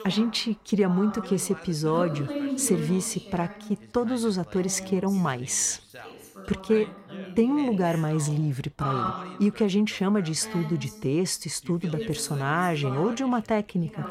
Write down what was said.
A gente queria muito que esse episódio servisse para que todos os atores queiram mais, porque tem um lugar mais livre para ir. E o que a gente chama de estudo de texto, estudo da personagem, ou de uma técnica